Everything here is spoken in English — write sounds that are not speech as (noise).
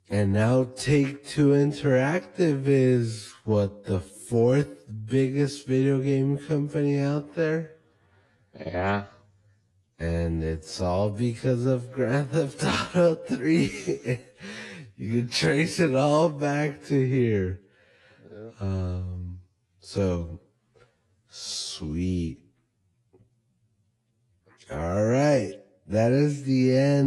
and now, Take Two Interactive is what the fourth biggest video game company out there. Yeah. And it's all because of Grand Theft Auto 3. (laughs) you can trace it all back to here. Yep. Um, so, sweet. All right. That is the